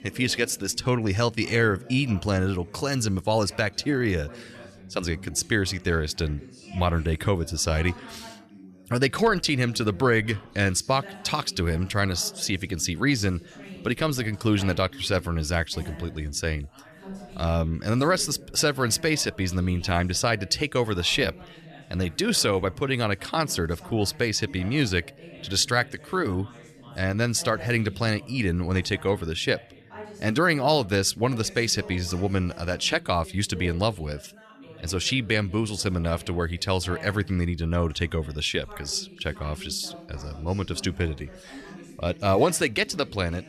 If he just gets this totally healthy air of Eden planet, it'll cleanse him of all his bacteria. Sounds like a conspiracy theorist in modern day COVID society. Or they quarantine him to the brig, and Spock talks to him, trying to see if he can see reason. But he comes to the conclusion that Dr. Severin is actually completely insane. Um, and then the rest of the S- Severin space hippies, in the meantime, decide to take over the ship. And they do so by putting on a concert of cool space hippie music to distract the crew and then start heading to Planet Eden when they take over the ship. And during all of this, one of the space hippies is a woman that Chekhov used to be in love with. And so she bamboozles him enough to where he tells her everything they need to know to take over the ship because Chekhov just has a moment of stupidity. But uh, once they get to the planet,